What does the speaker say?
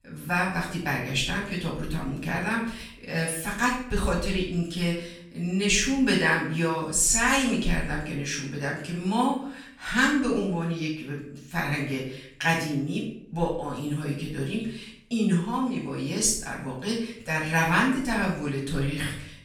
و وقتی برگشتم کتاب رو تموم کردم فقط به خاطر اینکه نشون بدم یا سعی می کردم که نشون بدم که ما هم به عنوان یک فرهنگ قدیمی با آین هایی که داریم اینها می بایست در واقع در روند تحول تاریخ